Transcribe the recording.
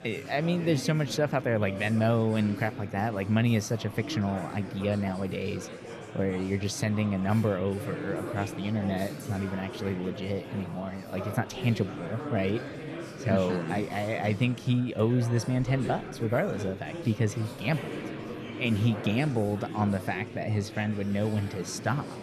It, I mean, there's so much stuff out there like Venmo and crap like that. Like, money is such a fictional idea nowadays where you're just sending a number over across the internet. It's not even actually legit anymore. Like, it's not tangible, right? So mm-hmm. I, I, I think he owes this man 10 bucks, regardless of the fact, because he gambled. And he gambled on the fact that his friend would know when to stop.